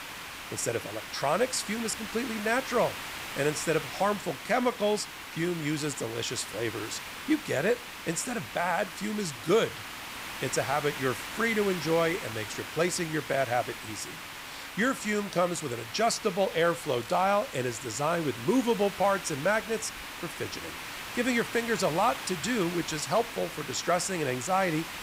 Instead of electronics, fume is completely natural. And instead of harmful chemicals, fume uses delicious flavors. You get it? Instead of bad, fume is good. It's a habit you're free to enjoy and makes replacing your bad habit easy. Your fume comes with an adjustable airflow dial and is designed with movable parts and magnets for fidgeting, giving your fingers a lot to do, which is helpful for distressing and anxiety